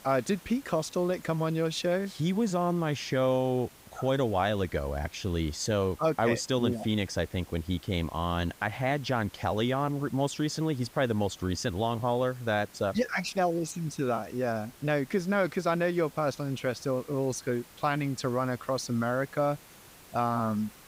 uh, did Pete Kostelnik come on your show? He was on my show quite a while ago, actually. So okay, I was still in yeah. Phoenix, I think, when he came on. I had John Kelly on most recently. He's probably the most recent long hauler that uh yeah, actually I'll listen to that. Yeah. No, because no, because I know your personal interest is also planning to run across America. Um